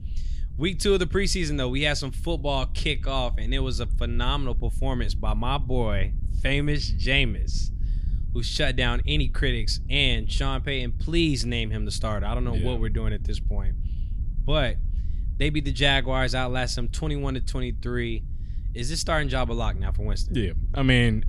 Week two of the preseason, though, we had some football kickoff, and it was a phenomenal performance by my boy, famous Jameis, who shut down any critics. And Sean Payton, please name him the starter. I don't know yeah. what we're doing at this point, but they beat the Jaguars out last time 21 to 23. Is this starting job a lock now for Winston? Yeah. I mean,